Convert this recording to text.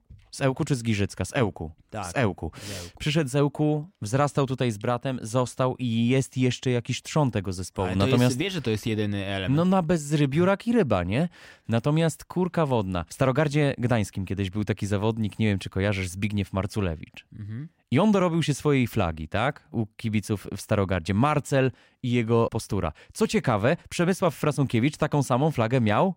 Z Ełku czy z Giżycka? Z Ełku. Tak, z Ełku. Z Ełku. Przyszedł z Ełku, wzrastał tutaj z bratem, został i jest jeszcze jakiś trzon tego zespołu. Ale to Natomiast... jest, wie, że to jest jedyny element. No na bez bezrybiórak i ryba, nie? Natomiast kurka wodna. W Starogardzie Gdańskim kiedyś był taki zawodnik, nie wiem, czy kojarzysz, Zbigniew Marculewicz. Mhm. I on dorobił się swojej flagi, tak? U kibiców w Starogardzie Marcel i jego postura. Co ciekawe, Przemysław Frasunkiewicz taką samą flagę miał